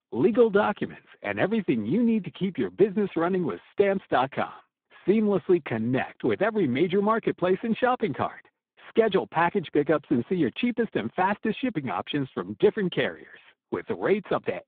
legal documents, and everything you need to keep your business running with stamps.com seamlessly connect with every major marketplace and shopping cart. Schedule package pickups and see your cheapest and fastest shipping options from different carriers with rates up to